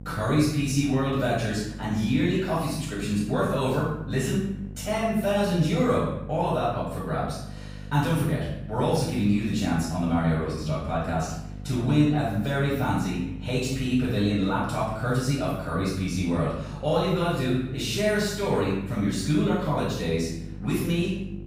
Curry's PC World vouchers and yearly coffee subscriptions worth over, listen, 10,000 euro. All of that up for grabs. And don't forget we're also giving you the chance on the Mario Rosenstock podcast to win a very fancy HP Pavilion laptop courtesy of Curry's PC World. All you've got to do is share a story from your school or college days with me